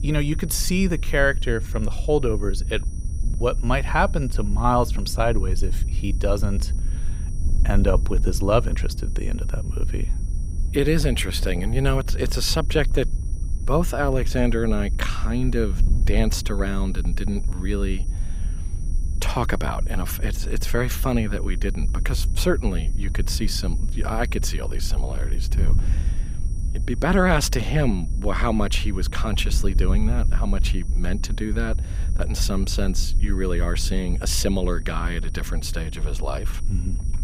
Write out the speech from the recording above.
you know, you could see the character from the holdovers at what might happen to Miles from Sideways if he doesn't. End up with his love interest at the end of that movie. It is interesting, and you know, it's it's a subject that both Alexander and I kind of danced around and didn't really talk about. And it's it's very funny that we didn't, because certainly you could see some. I could see all these similarities too. It'd be better asked to him how much he was consciously doing that, how much he meant to do that. That, in some sense, you really are seeing a similar guy at a different stage of his life. Mm-hmm.